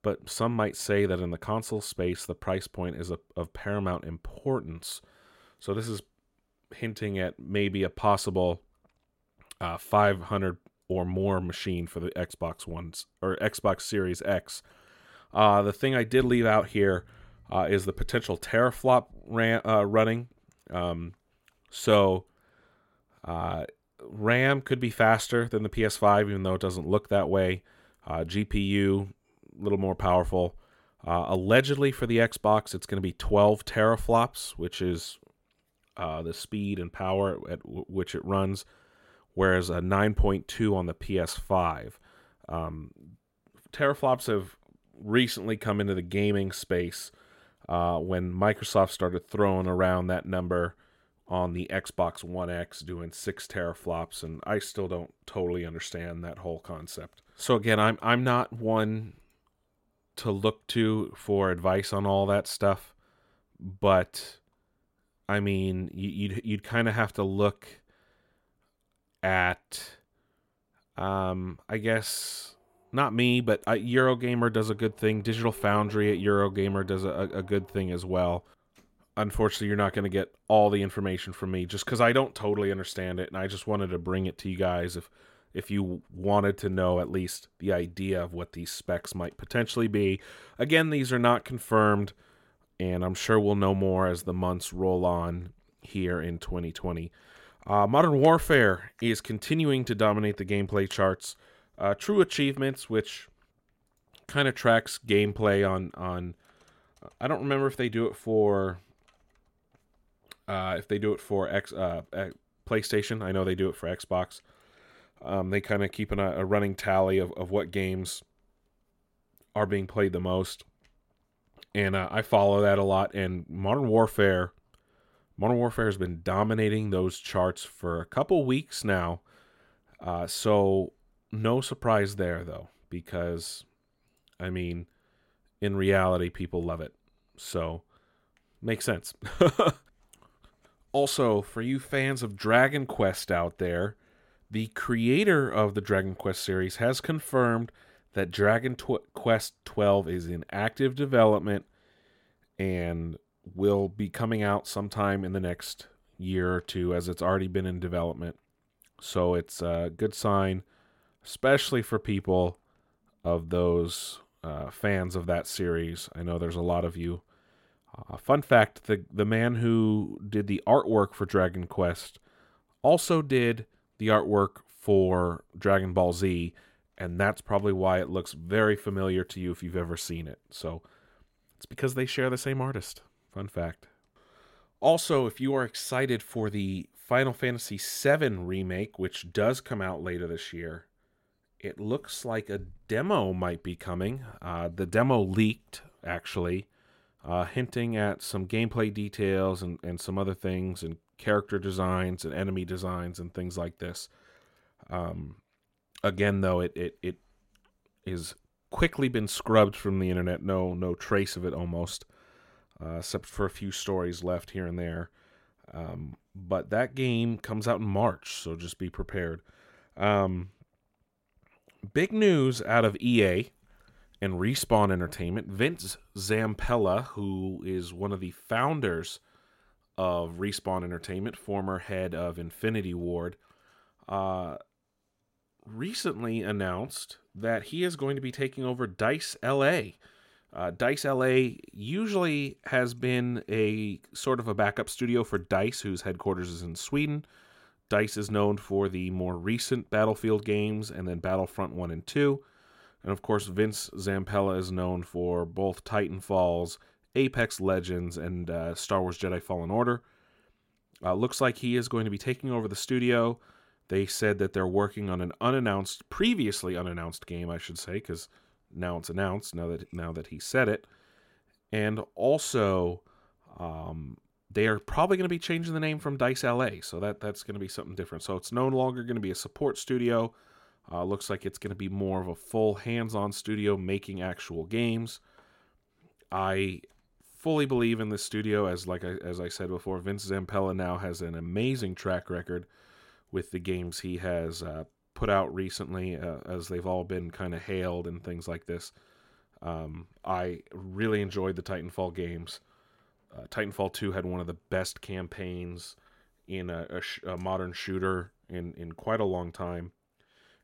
but some might say that in the console space the price point is a, of paramount importance so this is hinting at maybe a possible uh, 500 or more machine for the xbox ones or xbox series x uh, the thing I did leave out here uh, is the potential teraflop RAM uh, running, um, so uh, RAM could be faster than the PS5, even though it doesn't look that way. Uh, GPU a little more powerful. Uh, allegedly for the Xbox, it's going to be twelve teraflops, which is uh, the speed and power at w- which it runs, whereas a nine point two on the PS5 um, teraflops have. Recently, come into the gaming space uh, when Microsoft started throwing around that number on the Xbox One X, doing six teraflops, and I still don't totally understand that whole concept. So again, I'm I'm not one to look to for advice on all that stuff, but I mean, you you'd, you'd kind of have to look at, um, I guess not me but Eurogamer does a good thing digital foundry at Eurogamer does a, a good thing as well unfortunately you're not going to get all the information from me just because I don't totally understand it and I just wanted to bring it to you guys if if you wanted to know at least the idea of what these specs might potentially be again these are not confirmed and I'm sure we'll know more as the months roll on here in 2020 uh, modern warfare is continuing to dominate the gameplay charts uh, True achievements, which kind of tracks gameplay on on. I don't remember if they do it for uh, if they do it for X uh, PlayStation. I know they do it for Xbox. Um, they kind of keep an, a running tally of, of what games are being played the most, and uh, I follow that a lot. And Modern Warfare, Modern Warfare has been dominating those charts for a couple weeks now, uh, so. No surprise there, though, because I mean, in reality, people love it. So, makes sense. Also, for you fans of Dragon Quest out there, the creator of the Dragon Quest series has confirmed that Dragon Quest 12 is in active development and will be coming out sometime in the next year or two, as it's already been in development. So, it's a good sign. Especially for people of those uh, fans of that series. I know there's a lot of you. Uh, fun fact the, the man who did the artwork for Dragon Quest also did the artwork for Dragon Ball Z, and that's probably why it looks very familiar to you if you've ever seen it. So it's because they share the same artist. Fun fact. Also, if you are excited for the Final Fantasy VII remake, which does come out later this year. It looks like a demo might be coming. Uh, the demo leaked, actually, uh, hinting at some gameplay details and, and some other things and character designs and enemy designs and things like this. Um, again, though, it, it it is quickly been scrubbed from the internet. No no trace of it almost, uh, except for a few stories left here and there. Um, but that game comes out in March, so just be prepared. Um, Big news out of EA and Respawn Entertainment Vince Zampella, who is one of the founders of Respawn Entertainment, former head of Infinity Ward, uh, recently announced that he is going to be taking over Dice LA. Uh, Dice LA usually has been a sort of a backup studio for Dice, whose headquarters is in Sweden. Dice is known for the more recent Battlefield games, and then Battlefront One and Two, and of course Vince Zampella is known for both Titan Falls, Apex Legends, and uh, Star Wars Jedi Fallen Order. Uh, looks like he is going to be taking over the studio. They said that they're working on an unannounced, previously unannounced game, I should say, because now it's announced now that now that he said it, and also. Um, they are probably going to be changing the name from dice la so that, that's going to be something different so it's no longer going to be a support studio uh, looks like it's going to be more of a full hands-on studio making actual games i fully believe in this studio as like I, as i said before vince zampella now has an amazing track record with the games he has uh, put out recently uh, as they've all been kind of hailed and things like this um, i really enjoyed the titanfall games uh, Titanfall Two had one of the best campaigns in a, a, sh- a modern shooter in in quite a long time,